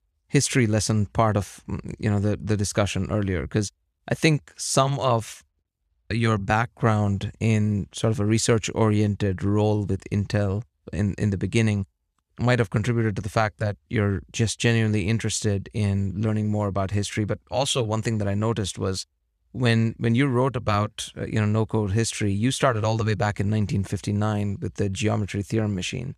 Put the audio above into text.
history lesson part of you know the, the discussion earlier because i think some of your background in sort of a research oriented role with intel in in the beginning might've contributed to the fact that you're just genuinely interested in learning more about history. But also one thing that I noticed was when, when you wrote about, uh, you know, no-code history, you started all the way back in 1959 with the geometry theorem machine,